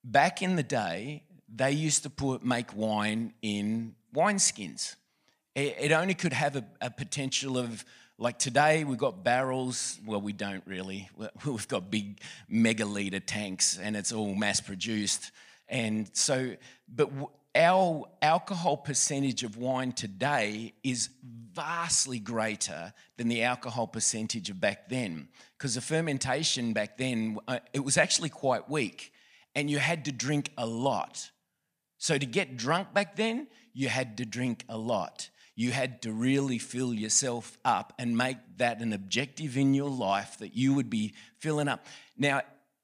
back in the day they used to put make wine in wineskins it, it only could have a, a potential of like today, we've got barrels. Well, we don't really. We've got big mega litre tanks and it's all mass produced. And so, but our alcohol percentage of wine today is vastly greater than the alcohol percentage of back then. Because the fermentation back then, it was actually quite weak and you had to drink a lot. So, to get drunk back then, you had to drink a lot. You had to really fill yourself up and make that an objective in your life that you would be filling up. Now,